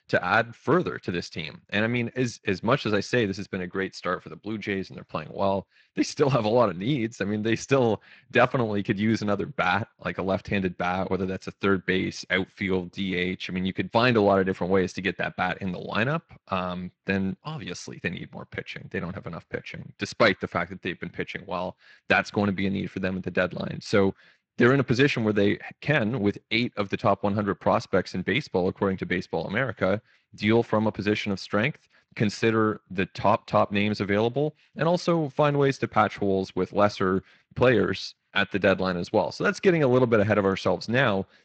to add further to this team. And I mean, as as much as I say this has been a great start for the Blue Jays and they're playing well, they still have a lot of needs. I mean, they still definitely could use another bat, like a left-handed bat, whether that's a third base, outfield, DH. I mean, you could find a lot of different ways to get that bat in the lineup. Um, then obviously they need more pitching. They don't have enough pitching, despite the fact that they've been pitching well. That's going to be a need for them at the deadline. So they're in a position where they can, with eight of the top 100 prospects in baseball, according to Baseball America, deal from a position of strength, consider the top, top names available, and also find ways to patch holes with lesser players at the deadline as well. So that's getting a little bit ahead of ourselves now,